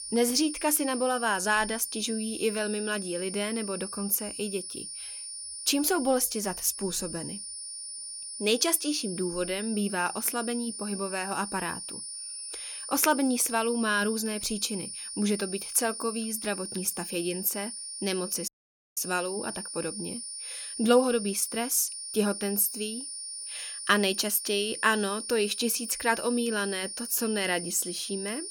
Nezřídka si na bolavá záda stěžují i velmi mladí lidé nebo dokonce i děti. Čím jsou bolesti zad způsobeny? Nejčastějším důvodem bývá oslabení pohybového aparátu. Oslabení svalů má různé příčiny. Může to být celkový zdravotní stav jedince, nemoci svalů a tak podobně, dlouhodobý stres, těhotenství a nejčastěji, ano, to již tisíckrát omílané, to, co neradi slyšíme,